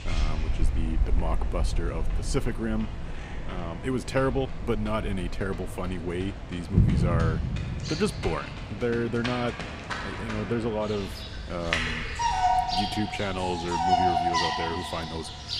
Um, which is the the mockbuster of Pacific Rim? Um, it was terrible, but not in a terrible funny way. These movies are—they're just boring. They're—they're they're not. You know, there's a lot of um, YouTube channels or movie reviewers out there who find those